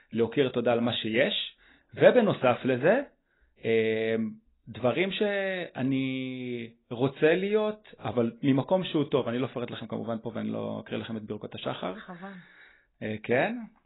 להכיר תודה על מה שיש, ובנוסף לזה, דברים שאני רוצה להיות, אבל ממקום שהוא טוב, אני לא אפרט לכם כמובן פה ואני לא אקריא לכם את ברכות השחר. חבר'ה. כן,